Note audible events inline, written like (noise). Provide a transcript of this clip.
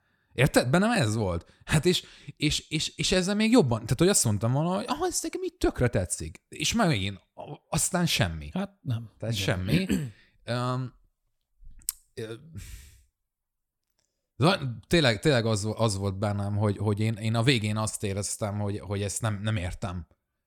Érted? Bennem ez volt. Hát és, és, és, és, ezzel még jobban. Tehát, hogy azt mondtam volna, hogy ah, ez nekem így tökre tetszik. És már én aztán semmi. Hát nem. Tehát Igen. semmi. (coughs) tényleg, tényleg az, az volt bennem, hogy, hogy én, én a végén azt éreztem, hogy, hogy ezt nem, nem értem.